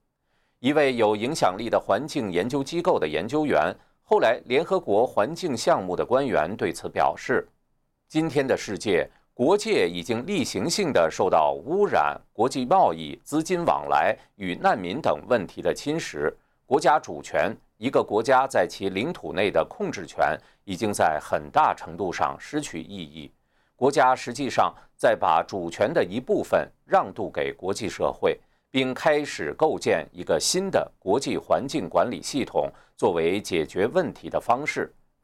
。一位有影响力的环境研究机构的研究员，后来联合国环境项目的官员对此表示：“今天的世界。”国界已经例行性的受到污染、国际贸易、资金往来与难民等问题的侵蚀。国家主权，一个国家在其领土内的控制权，已经在很大程度上失去意义。国家实际上在把主权的一部分让渡给国际社会，并开始构建一个新的国际环境管理系统，作为解决问题的方式。